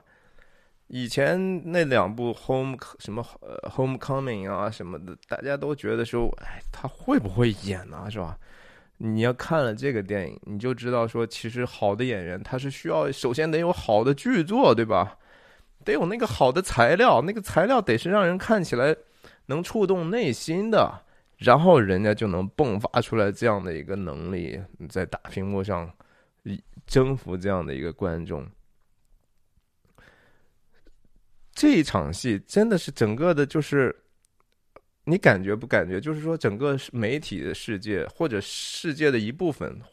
以前那两部《Home》什么《呃 Homecoming》啊什么的，大家都觉得说，哎，他会不会演呢、啊？是吧？你要看了这个电影，你就知道说，其实好的演员他是需要首先得有好的剧作，对吧？得有那个好的材料，那个材料得是让人看起来能触动内心的，然后人家就能迸发出来这样的一个能力，在大屏幕上征服这样的一个观众。这一场戏真的是整个的，就是你感觉不感觉？就是说，整个媒体的世界或者世界的一部分，